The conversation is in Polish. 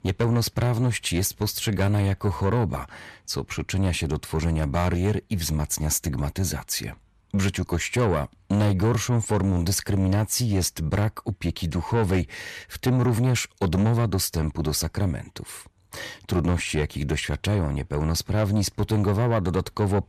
Niepełnosprawność jest postrzegana jako choroba, co przyczynia się do tworzenia barier i wzmacnia stygmatyzację. W życiu kościoła najgorszą formą dyskryminacji jest brak opieki duchowej, w tym również odmowa dostępu do sakramentów. Trudności, jakich doświadczają niepełnosprawni spotęgowała dodatkowo